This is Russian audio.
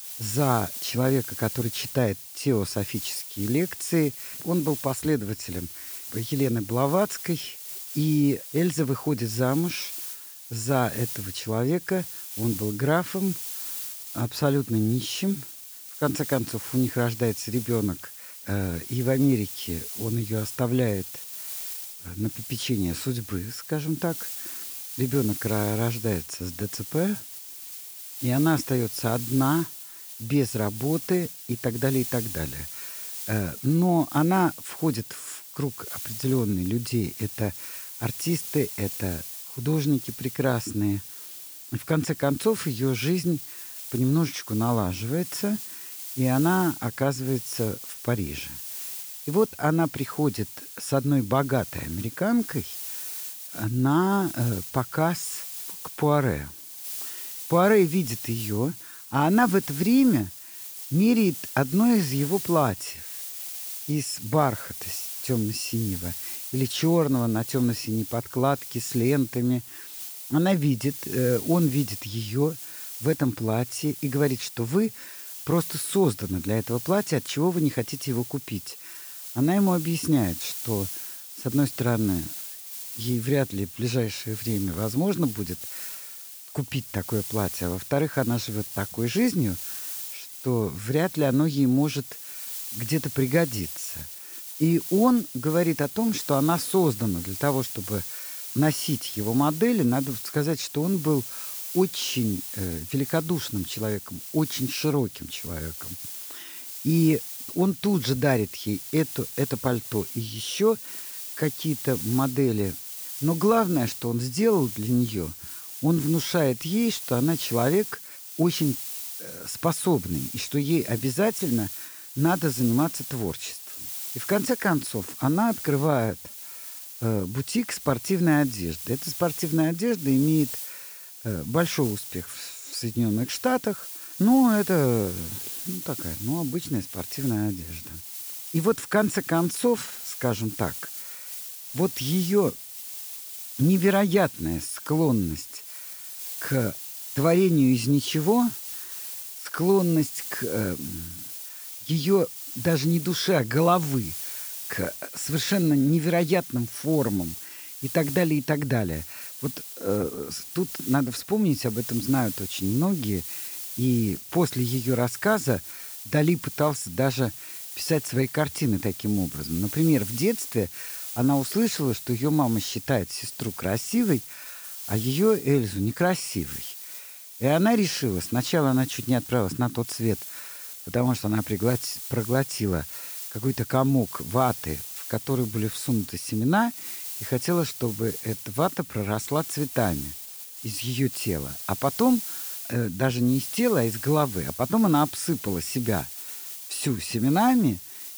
за человека, который читает теософические лекции. Он был последователем Елены Блаватской. И Эльза выходит замуж за этого человека. Он был графом, абсолютно нищим. В конце концов, у них рождается ребенок. Э, и в Америке он ее оставляет на попечение судьбы, скажем так. Ребенок рождается с ДЦП. И она остается одна, без работы и так далее, и так далее. Но она входит в круг определенных людей. Это артисты, это художники прекрасные. И в конце концов, ее жизнь понемножечку налаживается, и она оказывается в Париже. И вот она приходит с одной богатой американкой на показ к Пуаре. Пуаре видит ее, а она в это время меряет одно из его платьев из бархата темно-синего или черного на темно-синей подкладке с лентами. Она видит, он видит ее в этом платье и говорит, что вы просто созданы для этого платья, от чего вы не хотите его купить. Она ему объясняет, что, с одной стороны, ей вряд ли в ближайшее время возможно будет Купить такое платье, а во-вторых, она живет такой жизнью, что вряд ли оно ей может где-то пригодиться. И он говорит о том, что она создана для того, чтобы носить его модели. Надо сказать, что он был очень э, великодушным человеком, очень широким человеком. И он тут же дарит ей это, это пальто и еще какие-то модели. Но главное, что он сделал для нее, он внушает ей, что она человек очень способный и что ей обязательно надо заниматься творчеством. И в конце концов, она открывает э, бутик спортивной одежды. Эта спортивная одежда имеет э, большой успех в, в Соединенных Штатах. Ну, это ну, такая, ну, обычная спортивная одежда. И вот в конце концов, скажем так, вот ее невероятная склонность, к творению из ничего, склонность к э, ее даже не душе, а головы, к совершенно невероятным формам и так далее, и так далее. Вот э, тут надо вспомнить, об этом знают очень многие, и после ее рассказа Дали пытался даже писать свои картины таким образом. Например, в детстве она услышала, что ее мама считает сестру красивой. А ее Эльзу некрасивый. И она решила, сначала она чуть не отправилась на тот цвет, потому что она приглоти- проглотила какой-то комок ваты, в который были всунуты семена, и хотела, чтобы эта вата проросла цветами из ее тела, а потом э, даже не из тела, а из головы. А потом она обсыпала себя всю семенами